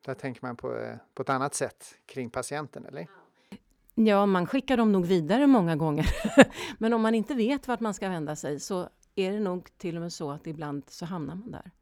Där tänker man på, på ett annat sätt kring patienten, eller? Ja, man skickar dem nog vidare många gånger. Men om man inte vet vart man ska vända sig så är det nog till och med så att ibland så hamnar man där.